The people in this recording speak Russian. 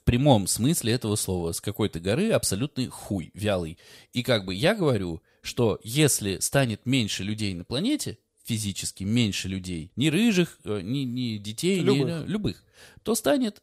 прямом смысле этого слова. С какой-то горы абсолютный хуй, вялый. И как бы я говорю, что если станет меньше людей на планете, физически меньше людей, ни рыжих, э, ни, ни детей, любых. ни ну, любых, то станет